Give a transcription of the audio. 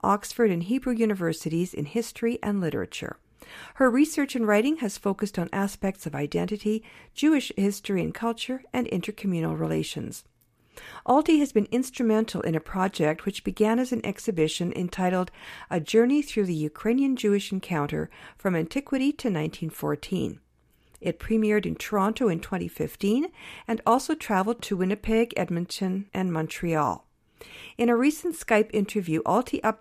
Oxford, and Hebrew universities in history and literature. Her research and writing has focused on aspects of identity, Jewish history and culture, and intercommunal relations. Alti has been instrumental in a project which began as an exhibition entitled A Journey Through the Ukrainian Jewish Encounter from Antiquity to 1914. It premiered in Toronto in 2015 and also traveled to Winnipeg, Edmonton, and Montreal. In a recent Skype interview, Alti